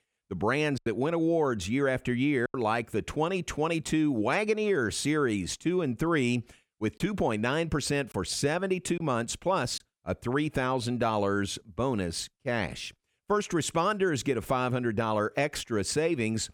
The brands that win awards year after year, like the 2022 Wagoneer Series 2 and 3, with 2.9% for 72 months plus a $3,000 bonus cash. First responders get a $500 extra savings.